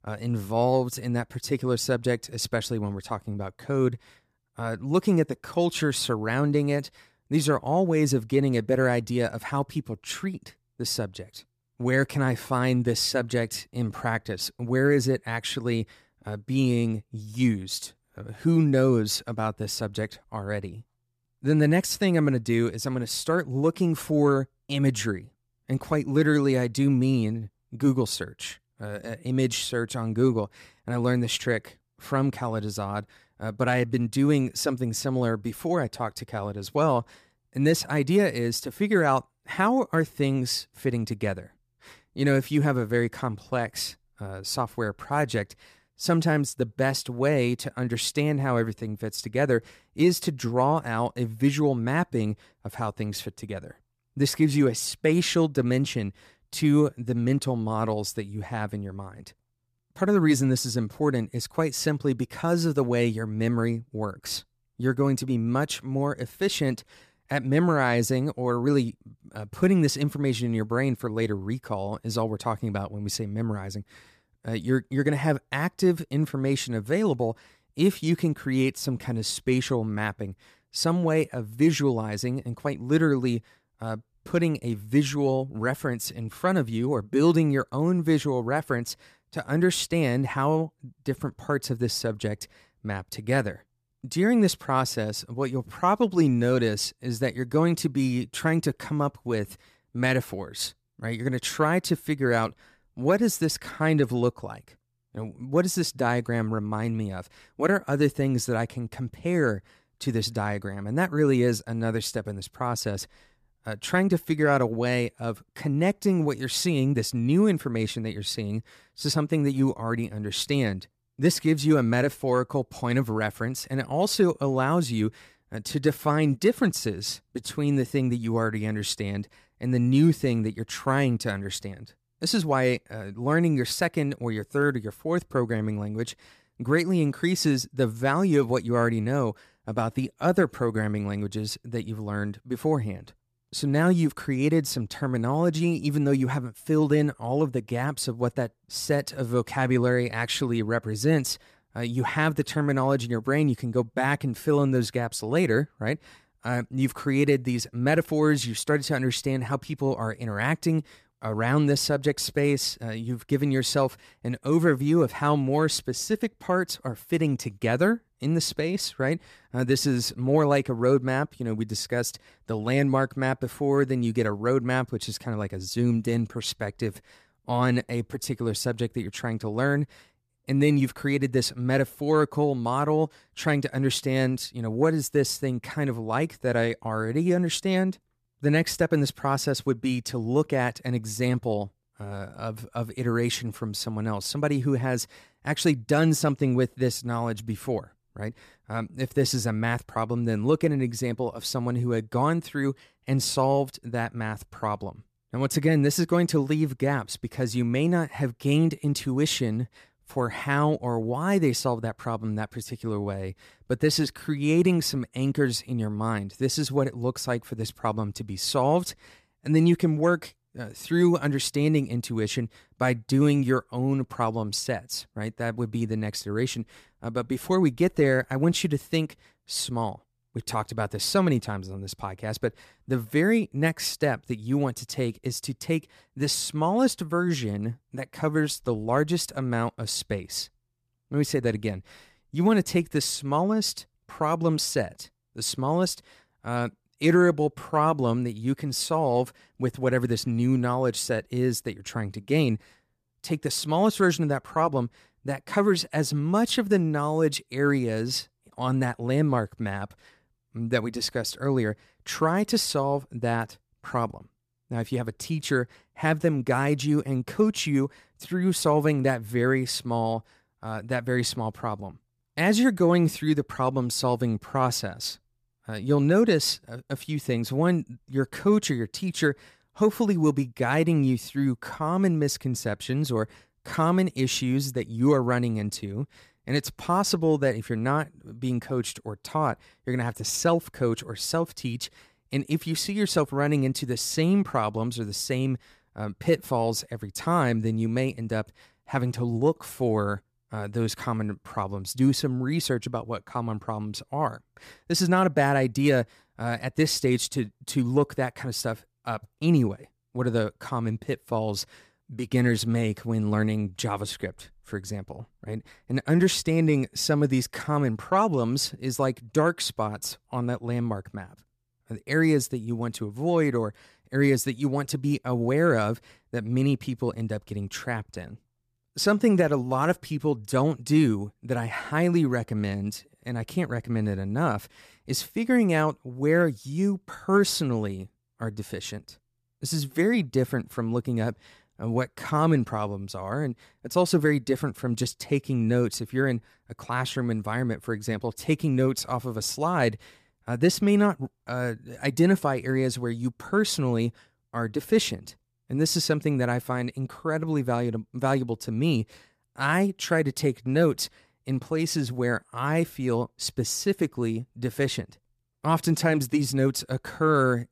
uh, involved in that particular subject, especially when we're talking about code, uh, looking at the culture surrounding it. These are all ways of getting a better idea of how people treat the subject. Where can I find this subject in practice? Where is it actually uh, being used? Who knows about this subject already? Then the next thing I'm going to do is I'm going to start looking for imagery, and quite literally, I do mean Google search, uh, image search on Google. And I learned this trick from Khaled Azad, uh, but I had been doing something similar before I talked to Khaled as well. And this idea is to figure out how are things fitting together. You know, if you have a very complex uh, software project. Sometimes the best way to understand how everything fits together is to draw out a visual mapping of how things fit together. This gives you a spatial dimension to the mental models that you have in your mind. Part of the reason this is important is quite simply because of the way your memory works. You're going to be much more efficient at memorizing or really putting this information in your brain for later recall, is all we're talking about when we say memorizing. Uh, you're you're going to have active information available if you can create some kind of spatial mapping, some way of visualizing and quite literally uh, putting a visual reference in front of you or building your own visual reference to understand how different parts of this subject map together. During this process, what you'll probably notice is that you're going to be trying to come up with metaphors, right? You're going to try to figure out. What does this kind of look like? You know, what does this diagram remind me of? What are other things that I can compare to this diagram? And that really is another step in this process uh, trying to figure out a way of connecting what you're seeing, this new information that you're seeing, to something that you already understand. This gives you a metaphorical point of reference, and it also allows you uh, to define differences between the thing that you already understand and the new thing that you're trying to understand. This is why uh, learning your second or your third or your fourth programming language greatly increases the value of what you already know about the other programming languages that you've learned beforehand. So now you've created some terminology, even though you haven't filled in all of the gaps of what that set of vocabulary actually represents, uh, you have the terminology in your brain. You can go back and fill in those gaps later, right? Uh, you've created these metaphors, you've started to understand how people are interacting. Around this subject space, uh, you've given yourself an overview of how more specific parts are fitting together in the space, right? Uh, this is more like a roadmap. You know, we discussed the landmark map before, then you get a roadmap, which is kind of like a zoomed in perspective on a particular subject that you're trying to learn. And then you've created this metaphorical model, trying to understand, you know, what is this thing kind of like that I already understand? The next step in this process would be to look at an example uh, of, of iteration from someone else, somebody who has actually done something with this knowledge before, right? Um, if this is a math problem, then look at an example of someone who had gone through and solved that math problem. And once again, this is going to leave gaps because you may not have gained intuition. For how or why they solve that problem that particular way, but this is creating some anchors in your mind. This is what it looks like for this problem to be solved. And then you can work uh, through understanding intuition by doing your own problem sets, right? That would be the next iteration. Uh, but before we get there, I want you to think small. We've talked about this so many times on this podcast, but the very next step that you want to take is to take the smallest version that covers the largest amount of space. Let me say that again. You want to take the smallest problem set, the smallest uh, iterable problem that you can solve with whatever this new knowledge set is that you're trying to gain. Take the smallest version of that problem that covers as much of the knowledge areas on that landmark map that we discussed earlier try to solve that problem now if you have a teacher have them guide you and coach you through solving that very small uh, that very small problem as you're going through the problem solving process uh, you'll notice a, a few things one your coach or your teacher hopefully will be guiding you through common misconceptions or common issues that you are running into and it's possible that if you're not being coached or taught, you're gonna to have to self coach or self teach. And if you see yourself running into the same problems or the same um, pitfalls every time, then you may end up having to look for uh, those common problems, do some research about what common problems are. This is not a bad idea uh, at this stage to, to look that kind of stuff up anyway. What are the common pitfalls? Beginners make when learning JavaScript, for example, right? And understanding some of these common problems is like dark spots on that landmark map, are the areas that you want to avoid or areas that you want to be aware of that many people end up getting trapped in. Something that a lot of people don't do that I highly recommend, and I can't recommend it enough, is figuring out where you personally are deficient. This is very different from looking up. Uh, what common problems are. And it's also very different from just taking notes. If you're in a classroom environment, for example, taking notes off of a slide, uh, this may not uh, identify areas where you personally are deficient. And this is something that I find incredibly valued, valuable to me. I try to take notes in places where I feel specifically deficient. Oftentimes, these notes occur